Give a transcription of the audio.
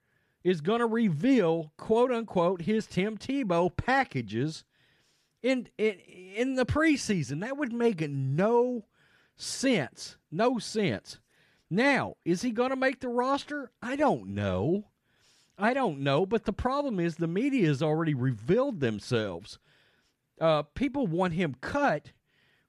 is going to reveal "quote unquote" his Tim Tebow packages in, in in the preseason. That would make no sense. No sense. Now, is he going to make the roster? I don't know. I don't know. But the problem is, the media has already revealed themselves. Uh, people want him cut,